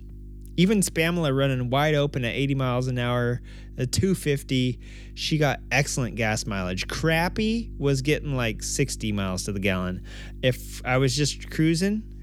even Spamola running wide open at 80 miles an hour, a 250, she got excellent gas mileage. Crappy was getting like 60 miles to the gallon. If I was just cruising